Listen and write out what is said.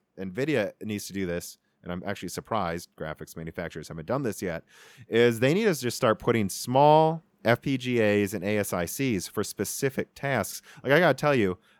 Nvidia needs to do this and I'm actually surprised graphics manufacturers haven't done this yet. Is they need us to start putting small FPGAs and ASICs for specific tasks. Like, I gotta tell you,